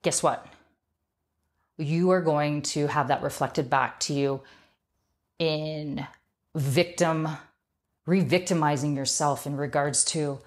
Guess what? You are going to have that reflected back to you, in victim, revictimizing yourself in regards to